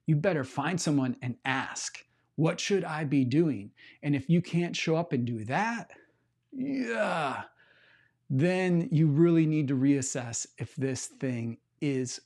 you better find someone and ask what should i be doing and if you can't show up and do that yeah then you really need to reassess if this thing is